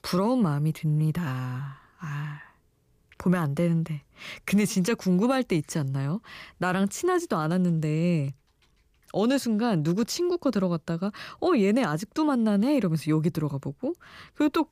부러운 마음이 듭니다. 아, 보면 안 되는데. 근데 진짜 궁금할 때 있지 않나요? 나랑 친하지도 않았는데 어느 순간 누구 친구 거 들어갔다가 어 얘네 아직도 만나네 이러면서 여기 들어가 보고 그리고 또